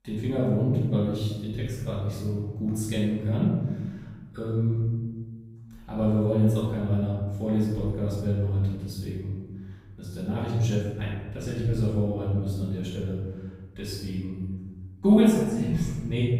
den Finger wohnt, weil ich den Text gerade nicht so gut scannen kann. Ähm, aber wir wollen jetzt auch kein reiner Vorlese-Podcast werden heute, deswegen. Das ist der Nachrichtenchef? Nein, das hätte ich besser vorbereiten müssen an der Stelle. Deswegen. Googles halt selbst. Nee,